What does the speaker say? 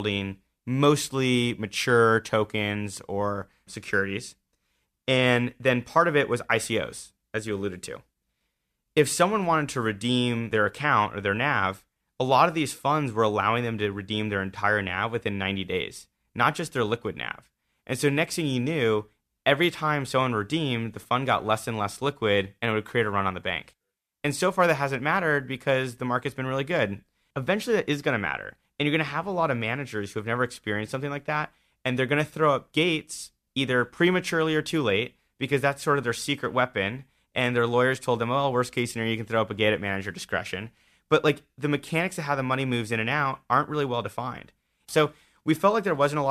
mostly mature tokens or securities and then part of it was ICOs as you alluded to. If someone wanted to redeem their account or their NAV, a lot of these funds were allowing them to redeem their entire NAV within 90 days, not just their liquid NAV. And so next thing you knew, Every time someone redeemed, the fund got less and less liquid and it would create a run on the bank. And so far that hasn't mattered because the market's been really good. Eventually that is gonna matter. And you're gonna have a lot of managers who have never experienced something like that. And they're gonna throw up gates either prematurely or too late because that's sort of their secret weapon. And their lawyers told them, oh, well, worst case scenario, you can throw up a gate at manager discretion. But like the mechanics of how the money moves in and out aren't really well defined. So we felt like there wasn't a